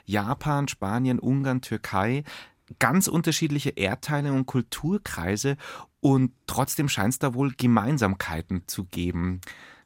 Japan, Spanien, Ungarn, Türkei. Ganz unterschiedliche Erdteile und Kulturkreise. Und trotzdem scheint es da wohl Gemeinsamkeiten zu geben.